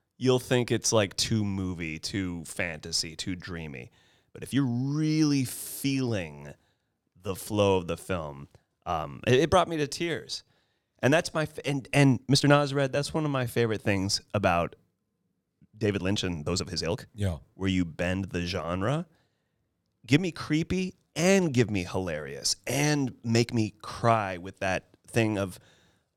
you'll think it's like too movie too fantasy too dreamy but if you're really feeling the flow of the film um, it brought me to tears and that's my f- and, and mr Nasred, that's one of my favorite things about david lynch and those of his ilk Yeah, where you bend the genre Give me creepy and give me hilarious and make me cry with that thing of